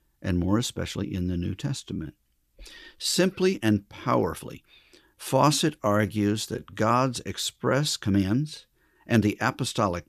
and more especially in the New Testament. Simply and powerfully, Fawcett argues that God's express commands and the apostolic